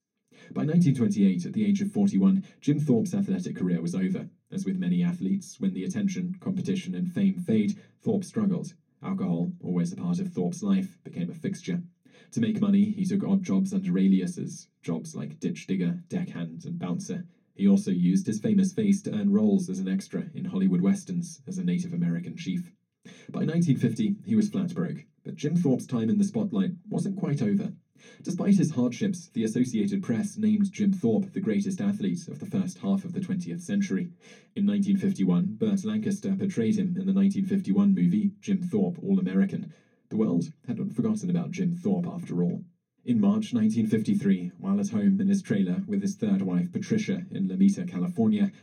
by 1928 at the age of 41 jim thorpe's athletic career was over as with many athletes when the attention competition and fame fade thorpe struggled Alcohol, always a part of Thorpe's life, became a fixture. To make money, he took odd jobs under aliases, jobs like ditch digger, deckhand, and bouncer. He also used his famous face to earn roles as an extra in Hollywood westerns as a Native American chief. By 1950, he was flat broke, but Jim Thorpe's time in the spotlight wasn't quite over despite his hardships the associated press named jim thorpe the greatest athlete of the first half of the 20th century in 1951 burt lancaster portrayed him in the 1951 movie jim thorpe all american the world had not forgotten about jim thorpe after all in march 1953 while at home in his trailer with his third wife patricia in lamita california